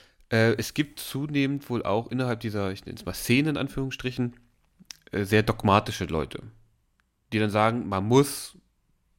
es gibt zunehmend wohl auch innerhalb dieser ich Szenen in Anführungsstrichen äh, sehr dogmatische Leute, die dann sagen, man muss